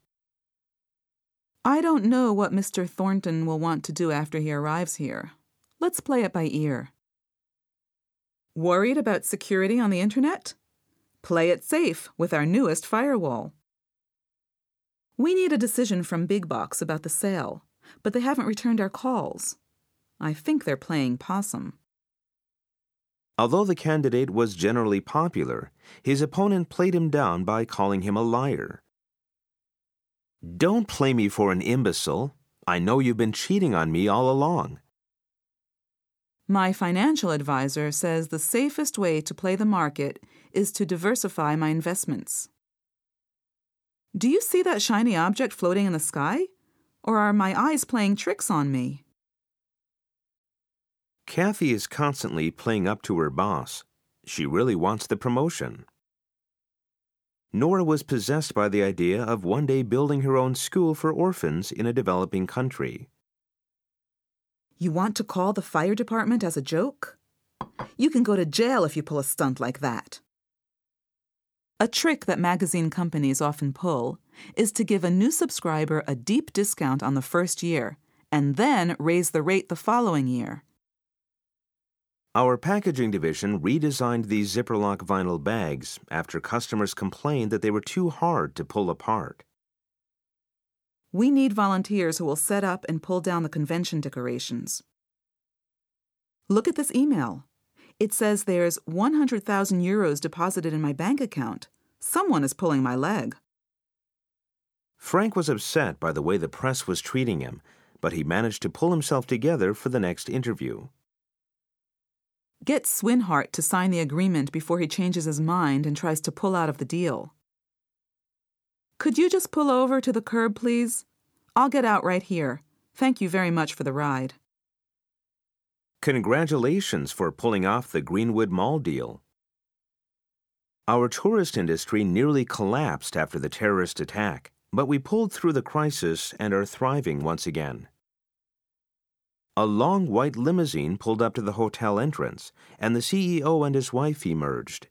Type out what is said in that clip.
I don't know what Mr. Thornton will want to do after he arrives here. Let's play it by ear. Worried about security on the internet? Play it safe with our newest firewall. We need a decision from Big Box about the sale, but they haven't returned our calls. I think they're playing possum. Although the candidate was generally popular, his opponent played him down by calling him a liar. Don't play me for an imbecile. I know you've been cheating on me all along. My financial advisor says the safest way to play the market is to diversify my investments. Do you see that shiny object floating in the sky? Or are my eyes playing tricks on me? Kathy is constantly playing up to her boss. She really wants the promotion. Nora was possessed by the idea of one day building her own school for orphans in a developing country. You want to call the fire department as a joke? You can go to jail if you pull a stunt like that. A trick that magazine companies often pull is to give a new subscriber a deep discount on the first year and then raise the rate the following year our packaging division redesigned these zipperlock vinyl bags after customers complained that they were too hard to pull apart we need volunteers who will set up and pull down the convention decorations. look at this email it says there's one hundred thousand euros deposited in my bank account someone is pulling my leg. frank was upset by the way the press was treating him but he managed to pull himself together for the next interview. Get Swinhart to sign the agreement before he changes his mind and tries to pull out of the deal. Could you just pull over to the curb, please? I'll get out right here. Thank you very much for the ride. Congratulations for pulling off the Greenwood Mall deal. Our tourist industry nearly collapsed after the terrorist attack, but we pulled through the crisis and are thriving once again. A long white limousine pulled up to the hotel entrance, and the CEO and his wife emerged.